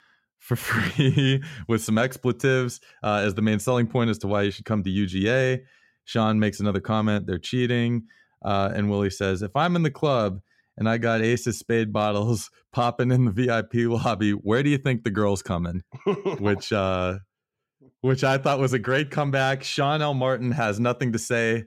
for free with some expletives uh as the main selling point as to why you should come to UGA. Sean makes another comment, they're cheating. Uh, and Willie says, if I'm in the club, and I got Ace's spade bottles popping in the VIP lobby. Where do you think the girls coming? which, uh, which I thought was a great comeback. Sean L. Martin has nothing to say